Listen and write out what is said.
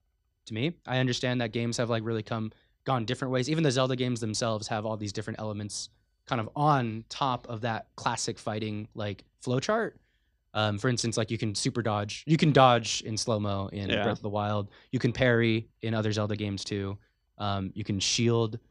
to me. I understand that games have like really come gone different ways. Even the Zelda games themselves have all these different elements kind of on top of that classic fighting like flowchart um, for instance, like you can super dodge. You can dodge in slow mo in yeah. Breath of the Wild. You can parry in other Zelda games too. Um, you can shield.